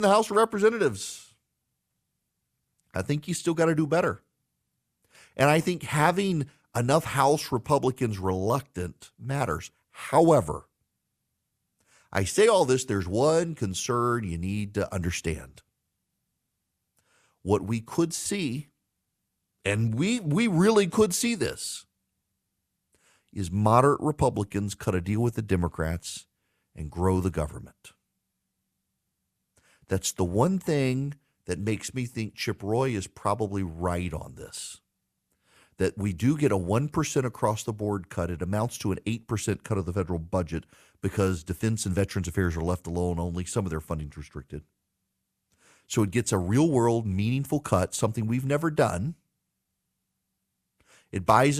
the House of Representatives. I think he still got to do better. And I think having enough House Republicans reluctant matters. However, I say all this there's one concern you need to understand. What we could see and we we really could see this. Is moderate Republicans cut a deal with the Democrats and grow the government? That's the one thing that makes me think Chip Roy is probably right on this. That we do get a 1% across the board cut. It amounts to an 8% cut of the federal budget because defense and veterans affairs are left alone only. Some of their funding is restricted. So it gets a real world meaningful cut, something we've never done. It buys